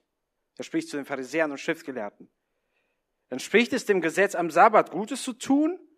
Er spricht zu den Pharisäern und Schriftgelehrten. Dann spricht es dem Gesetz am Sabbat Gutes zu tun